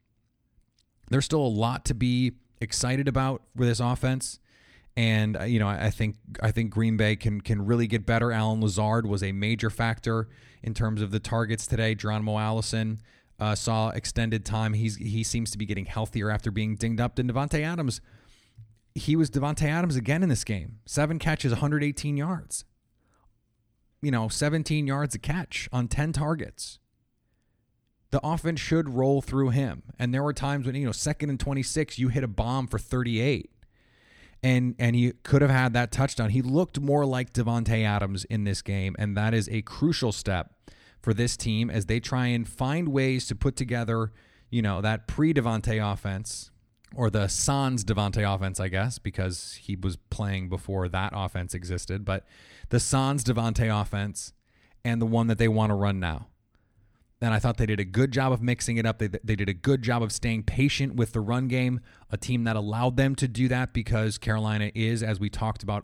There's still a lot to be Excited about with this offense, and you know I think I think Green Bay can can really get better. Alan Lazard was a major factor in terms of the targets today. Jeronimo Allison uh, saw extended time. He he seems to be getting healthier after being dinged up. And Devontae Adams, he was Devontae Adams again in this game. Seven catches, 118 yards. You know, 17 yards a catch on 10 targets. The offense should roll through him, and there were times when you know, second and twenty-six, you hit a bomb for thirty-eight, and and he could have had that touchdown. He looked more like Devonte Adams in this game, and that is a crucial step for this team as they try and find ways to put together, you know, that pre-Devonte offense or the Sans Devonte offense, I guess, because he was playing before that offense existed, but the Sans Devonte offense and the one that they want to run now. Then I thought they did a good job of mixing it up. They, they did a good job of staying patient with the run game, a team that allowed them to do that because Carolina is, as we talked about